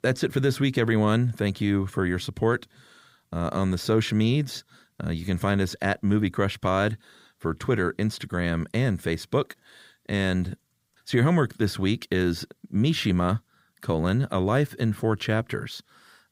that's it for this week, everyone. Thank you for your support uh, on the social meds, Uh You can find us at Movie Crush Pod for Twitter, Instagram, and Facebook. And so your homework this week is Mishima, colon, A Life in Four Chapters.